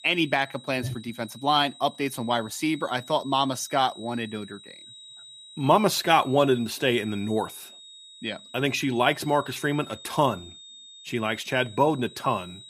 Any backup plans for defensive line? Updates on wide receiver? I thought Mama Scott wanted Notre Dame. Mama Scott wanted him to stay in the north. Yeah, I think she likes Marcus Freeman a ton. She likes Chad Bowden a ton."